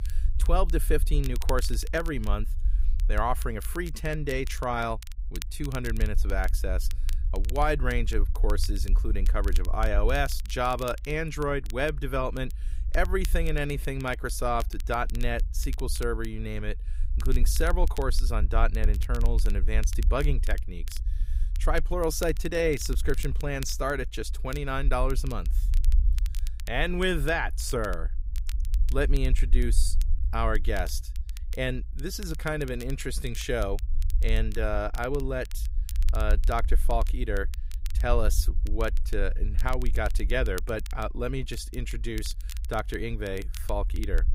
12 to 15 new courses every month. They're offering a free 10 day trial with 200 minutes of access. A wide range of courses, including coverage of iOS, Java, Android, web development, everything and anything Microsoft .NET, SQL Server, you name it. Including several courses on .NET internals and advanced debugging techniques. Try Pluralsight today. Subscription plans start at just twenty nine dollars a month. And with that, sir, let me introduce our guest. And this is a kind of an interesting show. And uh, I will let. Uh, Dr. Falk Eater, tell us what uh, and how we got together, but uh, let me just introduce Dr. Ingve Falk Eater.